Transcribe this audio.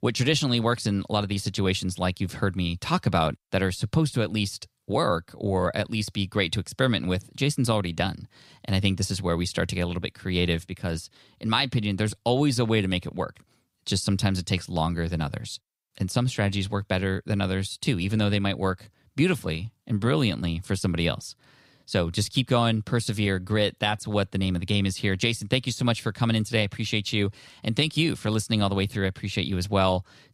what traditionally works in a lot of these situations, like you've heard me talk about, that are supposed to at least work or at least be great to experiment with, Jason's already done. And I think this is where we start to get a little bit creative because, in my opinion, there's always a way to make it work. Just sometimes it takes longer than others. And some strategies work better than others too, even though they might work beautifully and brilliantly for somebody else. So just keep going, persevere, grit. That's what the name of the game is here. Jason, thank you so much for coming in today. I appreciate you. And thank you for listening all the way through. I appreciate you as well.